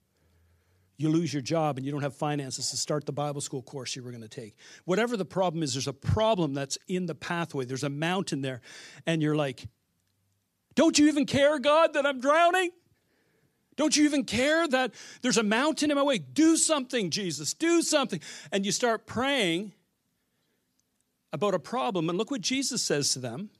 You lose your job and you don't have finances to start the Bible school course you were going to take. Whatever the problem is, there's a problem that's in the pathway. There's a mountain there. And you're like, Don't you even care, God, that I'm drowning? Don't you even care that there's a mountain in my way? Do something, Jesus, do something. And you start praying about a problem. And look what Jesus says to them.